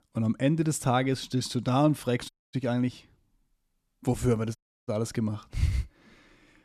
und am Ende des Tages stehst du da und fragst dich eigentlich, wofür haben wir das alles gemacht?